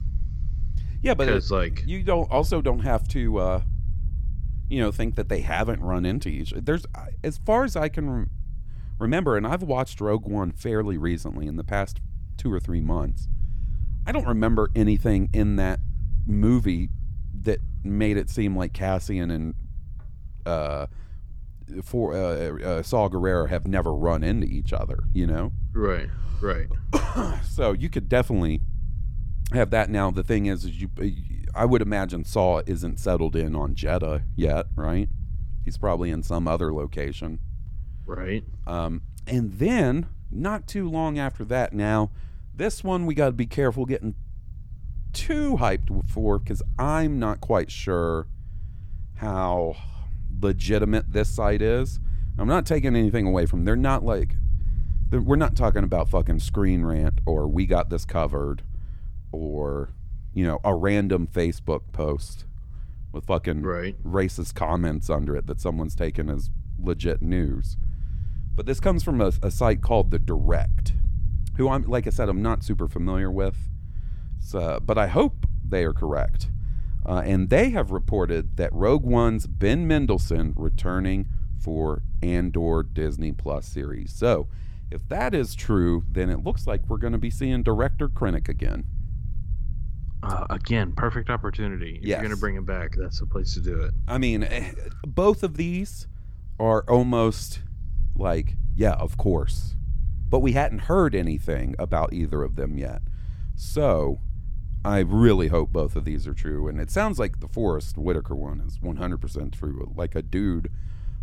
Yeah, but because it's like you don't also don't have to, uh, you know, think that they haven't run into each. There's as far as I can re- remember, and I've watched Rogue One fairly recently in the past two or three months. I don't remember anything in that movie that made it seem like Cassian and uh, for uh, uh, Saul Guerrero have never run into each other. You know, right. Right. So you could definitely have that now. The thing is, is you. I would imagine Saw isn't settled in on Jeddah yet, right? He's probably in some other location, right? Um, and then not too long after that, now this one we got to be careful getting too hyped for because I'm not quite sure how legitimate this site is. I'm not taking anything away from. Them. They're not like. We're not talking about fucking screen rant or we got this covered or, you know, a random Facebook post with fucking right. racist comments under it that someone's taken as legit news. But this comes from a, a site called The Direct, who I'm, like I said, I'm not super familiar with. So, but I hope they are correct. Uh, and they have reported that Rogue One's Ben Mendelssohn returning for andor Disney Plus series. So. If that is true, then it looks like we're going to be seeing Director Krennick again. Uh, again, perfect opportunity. If yes. you're going to bring him back, that's the place to do it. I mean, both of these are almost like, yeah, of course. But we hadn't heard anything about either of them yet. So I really hope both of these are true. And it sounds like the Forrest Whitaker one is 100% true. Like a dude